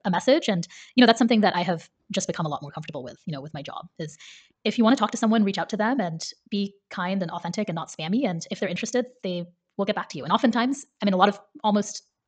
a message and you know that's something that i have just become a lot more comfortable with you know with my job is if you want to talk to someone reach out to them and be kind and authentic and not spammy and if they're interested they will get back to you and oftentimes i mean a lot of almost